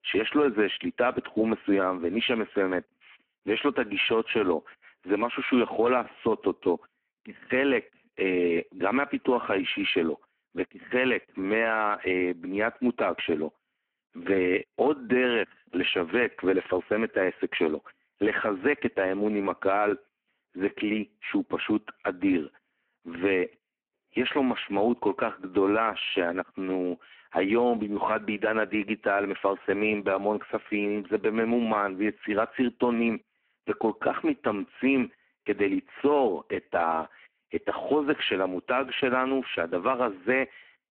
שיש לו איזה שליטה בתחום מסוים ונישה מסוימת ויש לו את הגישות שלו, זה משהו שהוא יכול לעשות אותו כחלק גם מהפיתוח האישי שלו וכחלק מהבניית מותג שלו ועוד דרך לשווק ולפרסם את העסק שלו, לחזק את האמון עם הקהל, זה כלי שהוא פשוט אדיר. ו... יש לו משמעות כל כך גדולה שאנחנו היום במיוחד בעידן הדיגיטל מפרסמים בהמון כספים זה בממומן ויצירת סרטונים וכל כך מתאמצים כדי ליצור את החוזק של המותג שלנו שהדבר הזה